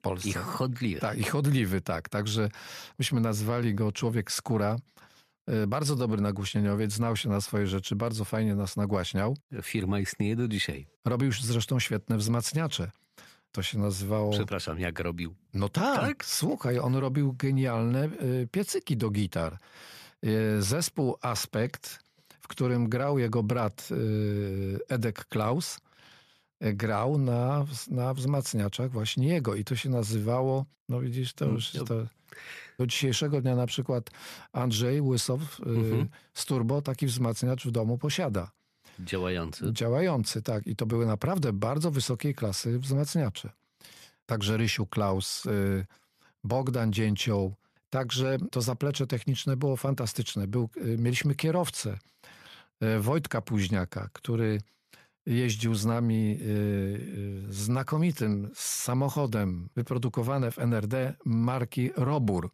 Polsce. I chodliwy. Tak, i chodliwy, tak. Także myśmy nazwali go Człowiek Skóra. Bardzo dobry nagłośnieniowiec, znał się na swojej rzeczy, bardzo fajnie nas nagłaśniał. Firma istnieje do dzisiaj. Robił już zresztą świetne wzmacniacze. To się nazywało. Przepraszam, jak robił? No tak. tak. Słuchaj, on robił genialne piecyki do gitar. Zespół Aspekt, w którym grał jego brat Edek Klaus, grał na, na wzmacniaczach, właśnie jego. I to się nazywało No, widzisz, to no, już jest no. to. Do dzisiejszego dnia na przykład Andrzej Łysow y, uh-huh. z Turbo taki wzmacniacz w domu posiada. Działający? Działający, tak. I to były naprawdę bardzo wysokiej klasy wzmacniacze. Także Rysiu Klaus, y, Bogdan Dzięcioł. Także to zaplecze techniczne było fantastyczne. Był, y, mieliśmy kierowcę y, Wojtka Puźniaka, który. Jeździł z nami y, y, znakomitym samochodem, wyprodukowane w NRD marki Robur.